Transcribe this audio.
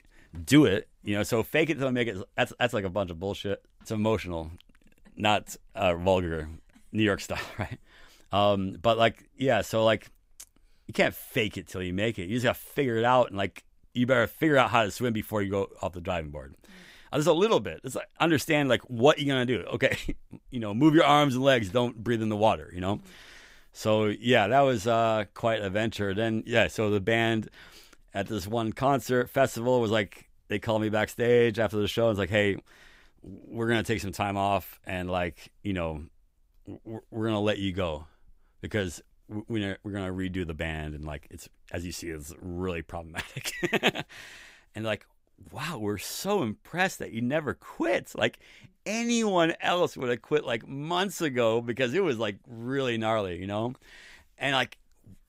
do it. You know, so fake it till I make it that's that's like a bunch of bullshit. It's emotional. Not uh vulgar New York style, right? Um but like, yeah, so like you can't fake it till you make it you just gotta figure it out and like you better figure out how to swim before you go off the driving board mm-hmm. just a little bit it's like understand like what you are gonna do okay you know move your arms and legs don't breathe in the water you know mm-hmm. so yeah that was uh quite a venture then yeah so the band at this one concert festival was like they called me backstage after the show and it's like hey we're gonna take some time off and like you know we're gonna let you go because we're gonna redo the band, and like it's as you see, it's really problematic. and like, wow, we're so impressed that you never quit like anyone else would have quit like months ago because it was like really gnarly, you know. And like,